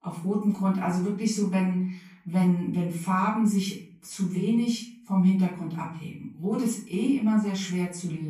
auf rotem Grund. Also wirklich so, wenn, wenn, wenn Farben sich zu wenig vom Hintergrund abheben. Rot ist eh immer sehr schwer zu